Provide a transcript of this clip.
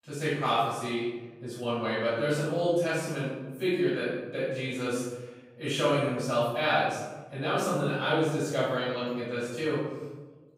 to say prophecy is one way, but there's an Old Testament figure that, that Jesus is showing himself as, and that was something that I was discovering looking at this too.